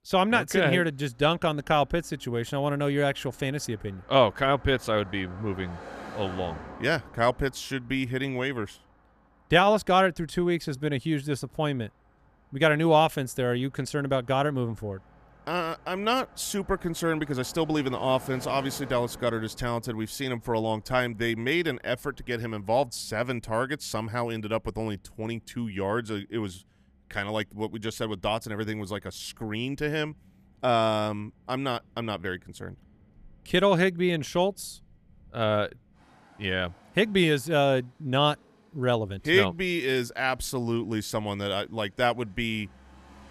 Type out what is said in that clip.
So I'm not okay. sitting here to just dunk on the Kyle Pitts situation. I want to know your actual fantasy opinion. Oh, Kyle Pitts, I would be moving along. Yeah, Kyle Pitts should be hitting waivers. Dallas Goddard through two weeks has been a huge disappointment. We got a new offense there. Are you concerned about Goddard moving forward? Uh, I'm not super concerned because I still believe in the offense. Obviously, Dallas Goddard is talented. We've seen him for a long time. They made an effort to get him involved. Seven targets somehow ended up with only 22 yards. It was kind of like what we just said with dots and everything was like a screen to him. Um, I'm not. I'm not very concerned. Kittle, Higby, and Schultz. Uh, yeah, Higby is uh, not relevant. Higby no. is absolutely someone that I, like that would be.